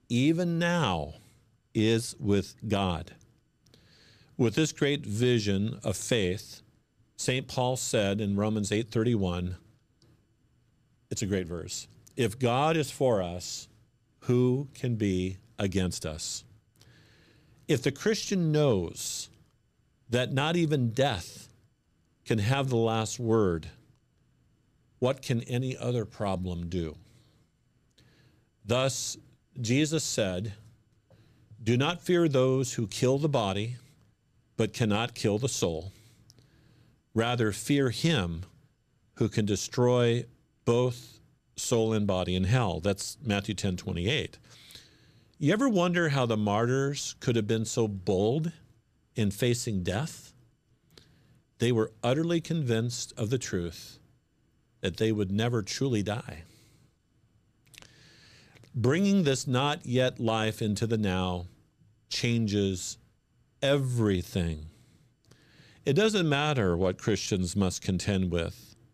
even now is with god with this great vision of faith st paul said in romans 8:31 it's a great verse if god is for us who can be against us if the christian knows that not even death can have the last word what can any other problem do thus Jesus said, Do not fear those who kill the body, but cannot kill the soul. Rather, fear him who can destroy both soul and body in hell. That's Matthew 10 28. You ever wonder how the martyrs could have been so bold in facing death? They were utterly convinced of the truth that they would never truly die. Bringing this not yet life into the now changes everything. It doesn't matter what Christians must contend with,